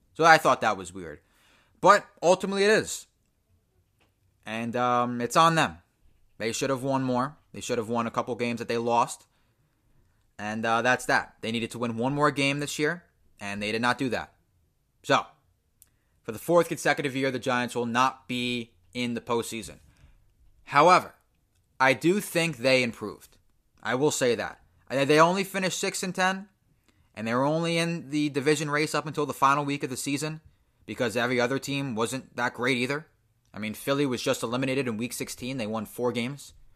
So I thought that was weird. But ultimately it is. And um, it's on them. They should have won more, they should have won a couple games that they lost. And uh, that's that. They needed to win one more game this year, and they did not do that. So, for the fourth consecutive year, the Giants will not be in the postseason. However, I do think they improved. I will say that I, they only finished six and ten, and they were only in the division race up until the final week of the season because every other team wasn't that great either. I mean, Philly was just eliminated in week sixteen. They won four games.